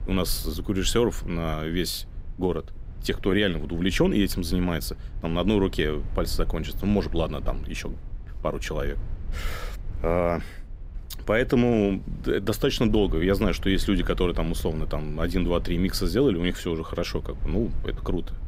у нас закурежиссеров на весь город тех, кто реально вот увлечен и этим занимается, там на одной руке пальцы закончатся. Ну, может, ладно, там еще пару человек. Поэтому достаточно долго. Я знаю, что есть люди, которые там условно там один, два, три микса сделали, у них все уже хорошо, как бы. ну это круто,